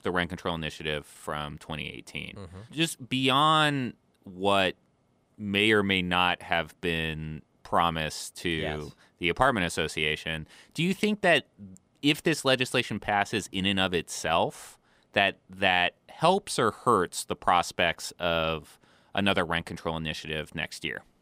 the rent control initiative from 2018. Mm-hmm. Just beyond what may or may not have been promised to yes. the apartment association, do you think that if this legislation passes in and of itself, that that helps or hurts the prospects of another rent control initiative next year?